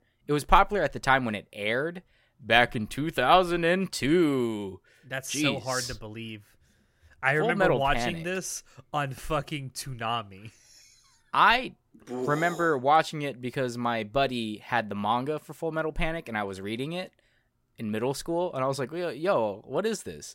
It was popular at the time when it aired, back in two thousand and two. That's Jeez. so hard to believe. I Full remember Metal watching Panic. this on fucking tsunami. I. Remember watching it because my buddy had the manga for Full Metal Panic and I was reading it in middle school and I was like, yo, yo, what is this?